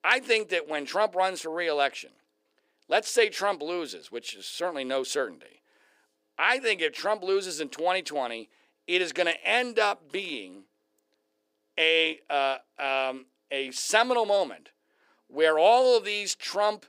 I think that when Trump runs for reelection, Let's say Trump loses, which is certainly no certainty. I think if Trump loses in 2020, it is going to end up being a, uh, um, a seminal moment where all of these Trump